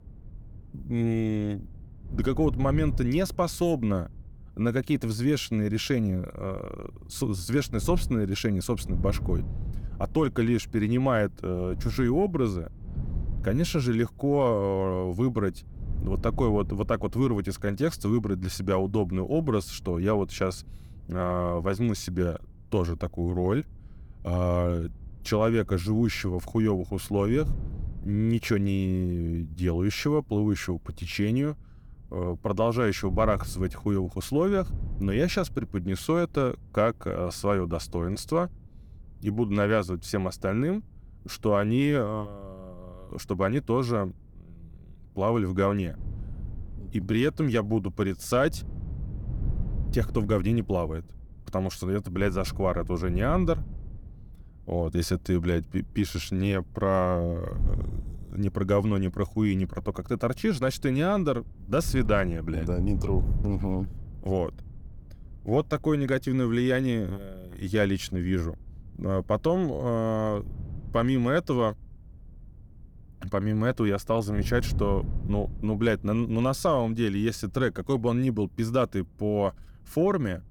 до какого-то момента не способна на какие-то взвешенные решения, взвешенные собственные решения, собственной башкой, а только лишь перенимает чужие образы, конечно же, легко выбрать вот такой вот, вот так вот вырвать из контекста, выбрать для себя удобный образ, что я вот сейчас возьму себе тоже такую роль, человека, живущего в хуевых условиях ничего не делающего, плывущего по течению, продолжающего барахаться в этих хуевых условиях. Но я сейчас преподнесу это как свое достоинство и буду навязывать всем остальным, что они, чтобы они тоже плавали в говне. И при этом я буду порицать тех, кто в говне не плавает. Потому что это, блядь, зашквар, это уже неандер. Вот, если ты, блядь, пишешь не про не про говно, не про хуи, не про то, как ты торчишь, значит ты неандер. До свидания, блядь. Да, yeah, нетру. Uh-huh. Вот, вот такое негативное влияние uh-huh. я лично вижу. Потом, помимо этого, помимо этого я стал замечать, что, ну, ну, блядь, на, ну на самом деле, если трек какой бы он ни был, пиздатый по форме,